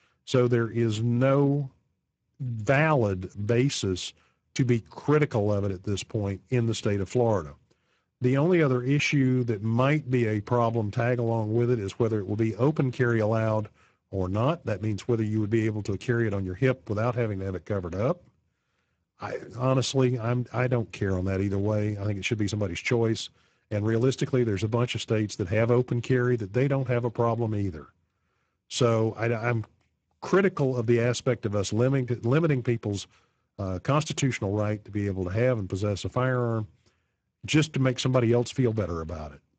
So, there is no valid basis to be critical of it at this point in the state of Florida. The only other issue that might be a problem tag along with it is whether it will be open carry allowed or not. That means whether you would be able to carry it on your hip without having to have it covered up. I honestly, I'm, I don't care on that either way. I think it should be somebody's choice. And realistically, there's a bunch of states that have open carry that they don't have a problem either. So I, I'm critical of the aspect of us limiting limiting people's uh, constitutional right to be able to have and possess a firearm just to make somebody else feel better about it.